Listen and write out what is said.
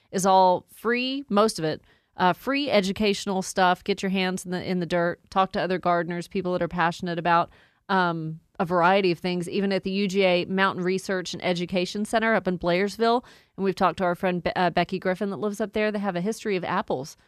is all free, most of it uh, free educational stuff. Get your hands in the in the dirt. Talk to other gardeners, people that are passionate about um, a variety of things. Even at the UGA Mountain Research and Education Center up in Blairsville and we've talked to our friend uh, becky griffin that lives up there. they have a history of apples.